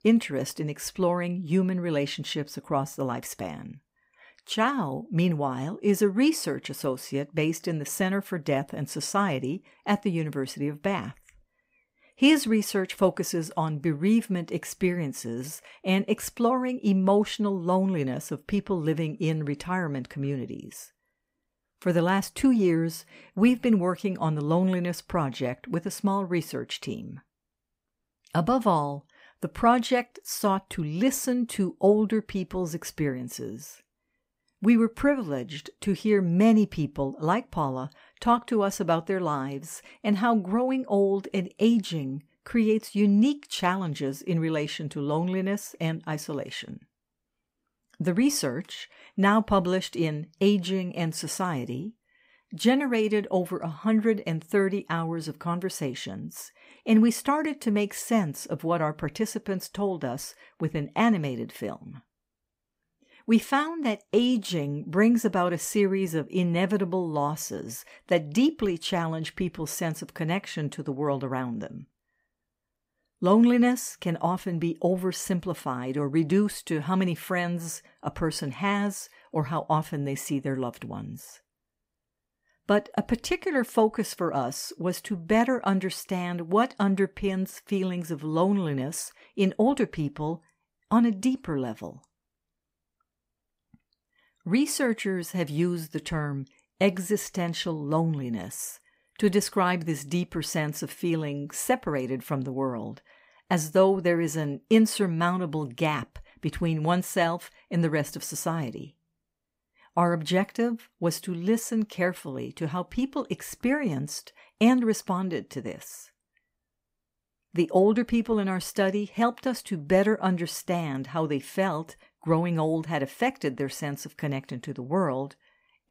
interest in exploring human relationships across the lifespan. Chow, meanwhile, is a research associate based in the Center for Death and Society at the University of Bath. His research focuses on bereavement experiences and exploring emotional loneliness of people living in retirement communities. For the last two years, we've been working on the Loneliness Project with a small research team. Above all, the project sought to listen to older people's experiences. We were privileged to hear many people, like Paula, talk to us about their lives and how growing old and aging creates unique challenges in relation to loneliness and isolation. The research, now published in Aging and Society, generated over 130 hours of conversations, and we started to make sense of what our participants told us with an animated film. We found that aging brings about a series of inevitable losses that deeply challenge people's sense of connection to the world around them. Loneliness can often be oversimplified or reduced to how many friends a person has or how often they see their loved ones. But a particular focus for us was to better understand what underpins feelings of loneliness in older people on a deeper level. Researchers have used the term existential loneliness to describe this deeper sense of feeling separated from the world, as though there is an insurmountable gap between oneself and the rest of society. Our objective was to listen carefully to how people experienced and responded to this. The older people in our study helped us to better understand how they felt. Growing old had affected their sense of connection to the world,